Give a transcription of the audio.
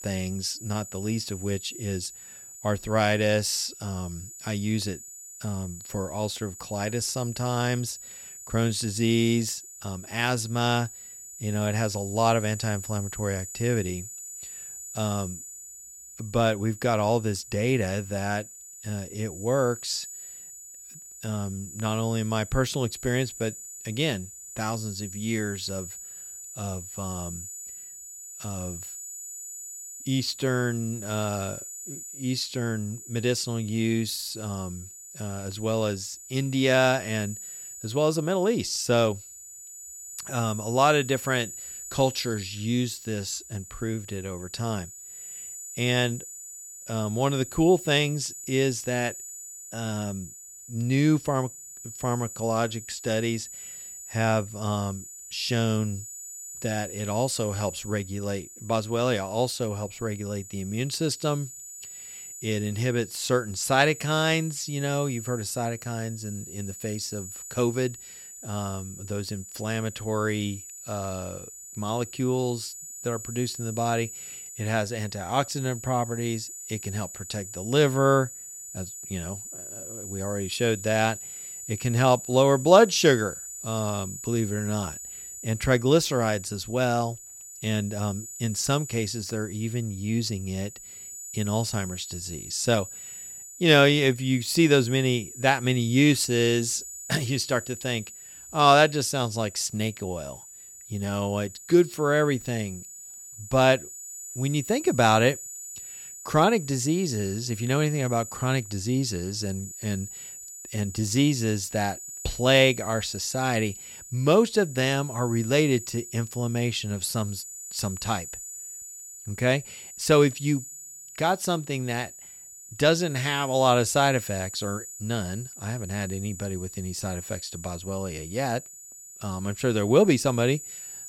things, not the least of which is arthritis. Um, I use it um, for ulcerative colitis sometimes, Crohn's disease, um, asthma. You know, it has a lot of anti inflammatory activity. Um, but we've got all this data that uh, it works. Um, not only in my personal experience, but again, thousands of years of of um, of eastern uh, eastern medicinal use, um, uh, as well as India and as well as the Middle East. So, um, a lot of different cultures used this and proved it over time. And um, one of the cool things is that. Um, New pharm- pharmacologic studies have um, shown that it also helps regulate, Boswellia also helps regulate the immune system. It inhibits certain cytokines. You know, you've heard of cytokines in, in the face of COVID, um, those inflammatory uh, molecules that are produced in the body. It has antioxidant properties, it can help protect the liver as you know uh, we already showed that it can help lower blood sugar um, believe it or not and triglycerides as well and um, in some cases they're even using it in alzheimer's disease so you know if you see those many that many uses you start to think oh that just sounds like snake oil you know it's good for everything but when you think about it Chronic diseases—if you know anything about chronic diseases and and and diseases that plague our society—most of them are related to inflammation of some some type. Okay, so if you got something that doesn't have a lot of side effects or none, I haven't had anybody with any side effects to Boswellia yet. Um, I'm sure there will be somebody,